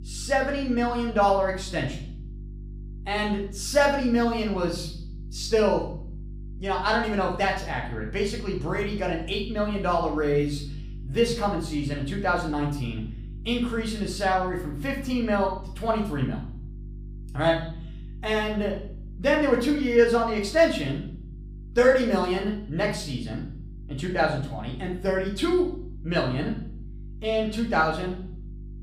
$70 million extension. And $70 million was still, you know, I don't even know if that's accurate. Basically, Brady got an eight million dollar raise this coming season in 2019, increasing his salary from 15 mil to 23 mil. All right. And then there were two years on the extension, 30 million next season in 2020, and 32 million in